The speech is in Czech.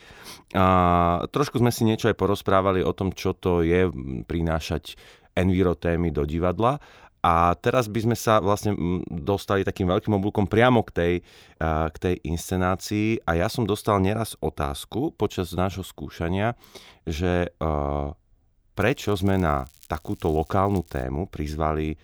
A trošku sme si niečo aj porozprávali o tom, čo to je prinášať enviro témy do divadla. A teraz by sme sa vlastne dostali takým veľkým oblúkom priamo k tej, k tej inscenácii. A já ja som dostal nieraz otázku počas nášho skúšania, že prečo jsme na takúto lokálnu tému prizvali